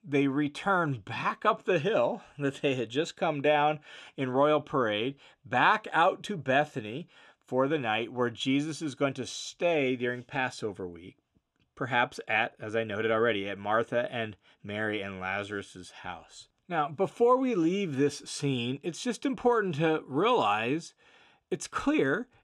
they return back up the hill that they had just come down in royal parade, back out to Bethany for the night, where Jesus is going to stay during Passover week. Perhaps at, as I noted already, at Martha and Mary and Lazarus's house. Now, before we leave this scene, it's just important to realize it's clear,